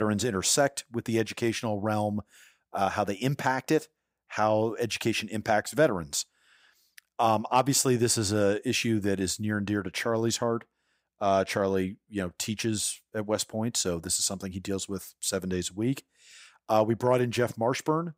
intersect with the educational realm uh, how they impact it how education impacts veterans um, obviously this is an issue that is near and dear to charlie's heart uh, charlie you know teaches at west point so this is something he deals with seven days a week uh, we brought in Jeff Marshburn,